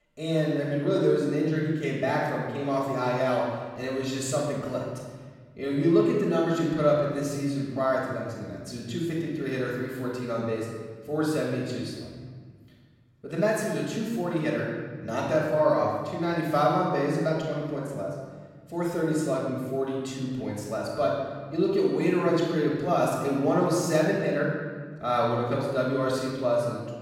And I mean really there was an injury he came back from, came off the IL, and it was just something clicked. You know, you look at the numbers you put up in this season prior to coming to the Mets. He was a 253 hitter, 314 on base, 472 slugging. With the Mets, he was a 240 hitter, not that far off. 295 on base, about 20 points less. 430 slugging, 42 points less. But you look at waiter runs creative plus, a 107 hitter uh, when it comes to wrc plus in